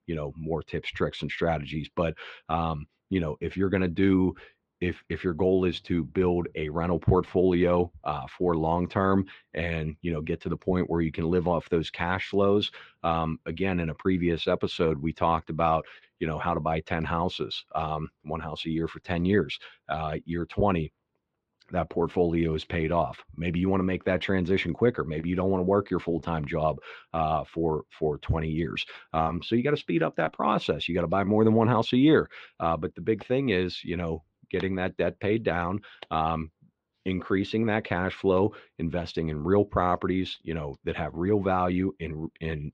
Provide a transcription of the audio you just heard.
You know more tips, tricks, and strategies. But um, you know if you're gonna do, if if your goal is to build a rental portfolio uh, for long term, and you know get to the point where you can live off those cash flows. Um, again, in a previous episode, we talked about you know how to buy ten houses, um, one house a year for ten years, uh, year twenty. That portfolio is paid off. Maybe you want to make that transition quicker. Maybe you don't want to work your full time job uh, for for twenty years. Um, so you got to speed up that process. You got to buy more than one house a year. Uh, but the big thing is, you know, getting that debt paid down, um, increasing that cash flow, investing in real properties, you know, that have real value in in